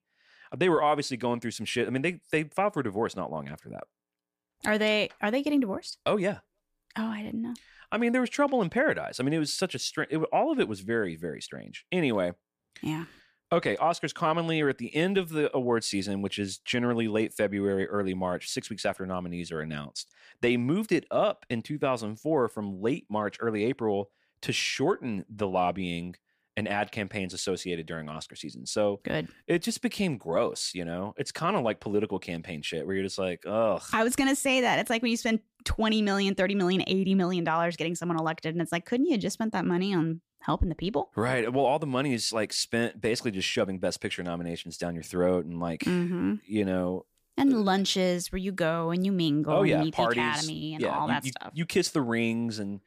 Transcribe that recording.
they were obviously going through some shit. I mean they they filed for divorce not long after that. Are they are they getting divorced? Oh yeah. Oh, I didn't know. I mean, there was trouble in paradise. I mean, it was such a strange. All of it was very, very strange. Anyway, yeah. Okay, Oscars commonly are at the end of the award season, which is generally late February, early March, six weeks after nominees are announced. They moved it up in two thousand four from late March, early April, to shorten the lobbying and ad campaigns associated during Oscar season. So good, it just became gross. You know, it's kind of like political campaign shit, where you're just like, oh. I was going to say that it's like when you spend. 20 million 30 million 80 million dollars getting someone elected and it's like couldn't you just spend that money on helping the people right well all the money is like spent basically just shoving best picture nominations down your throat and like mm-hmm. you know and lunches where you go and you mingle oh yeah, and parties, the academy and yeah, all that you, stuff you kiss the rings and